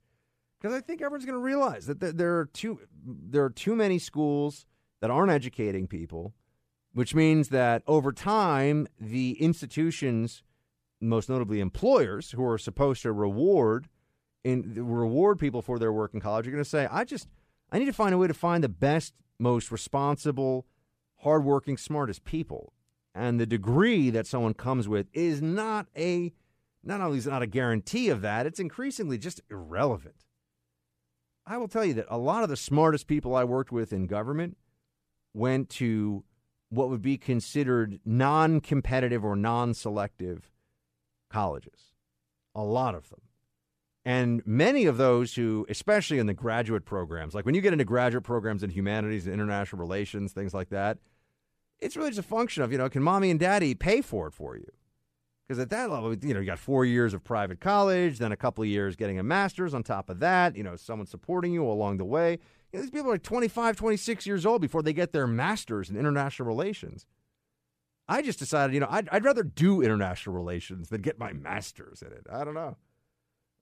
because i think everyone's going to realize that there are too there are too many schools that aren't educating people, which means that over time, the institutions, most notably employers, who are supposed to reward, in, reward people for their work in college, are going to say, "I just, I need to find a way to find the best, most responsible, hardworking, smartest people," and the degree that someone comes with is not a, not only is not a guarantee of that; it's increasingly just irrelevant. I will tell you that a lot of the smartest people I worked with in government went to what would be considered non-competitive or non-selective colleges. A lot of them. And many of those who, especially in the graduate programs, like when you get into graduate programs in humanities and international relations, things like that, it's really just a function of, you know, can mommy and daddy pay for it for you? Because at that level, you know, you got four years of private college, then a couple of years getting a master's on top of that, you know, someone supporting you along the way. These people are like 25, 26 years old before they get their master's in international relations. I just decided, you know, I'd, I'd rather do international relations than get my master's in it. I don't know. Uh,